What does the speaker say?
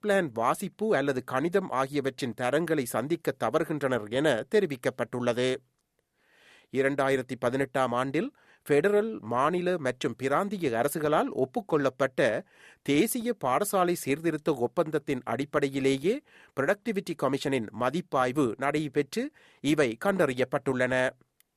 வாசிப்பு அல்லது கணிதம் ஆகியவற்றின் தரங்களை சந்திக்க தவறுகின்றனர் என தெரிவிக்கப்பட்டுள்ளது இரண்டாயிரத்தி பதினெட்டாம் ஆண்டில் பெடரல் மாநில மற்றும் பிராந்திய அரசுகளால் ஒப்புக்கொள்ளப்பட்ட தேசிய பாடசாலை சீர்திருத்த ஒப்பந்தத்தின் அடிப்படையிலேயே புரொடக்டிவிட்டி கமிஷனின் மதிப்பாய்வு நடைபெற்று இவை கண்டறியப்பட்டுள்ளன